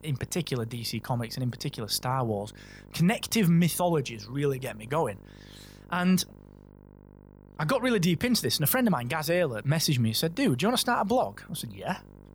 in particular, DC comics and, in particular, Star Wars. Connective mythologies really get me going. And I got really deep into this. And a friend of mine, Gaz Aylert, messaged me and said, Dude, do you want to start a blog? I said, Yeah,